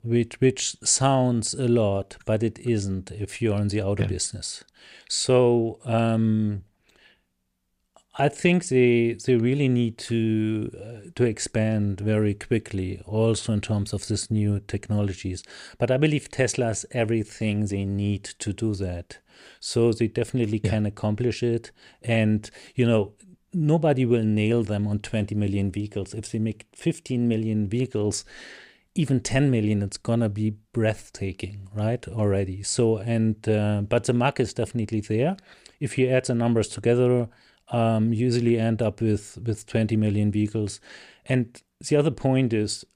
which, which sounds a lot, but it isn't if you're in the auto yeah. business. So um, I think they they really need to, uh, to expand very quickly, also in terms of these new technologies. But I believe Tesla has everything they need to do that. So they definitely yeah. can accomplish it. And, you know, nobody will nail them on 20 million vehicles if they make 15 million vehicles even 10 million it's gonna be breathtaking right already so and uh, but the mark is definitely there if you add the numbers together um usually end up with with 20 million vehicles and the other point is